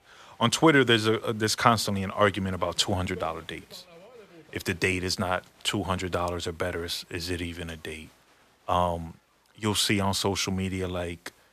on twitter there's a there's constantly an argument about $200 dates if the date is not $200 or better is, is it even a date um you'll see on social media like